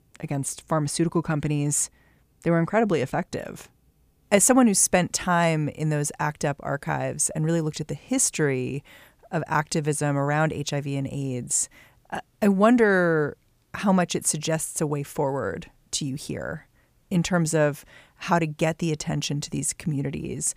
against pharmaceutical companies, they were incredibly effective. As someone who spent time in those ACT UP archives and really looked at the history of activism around HIV and AIDS, I wonder how much it suggests a way forward to you here in terms of. How to get the attention to these communities,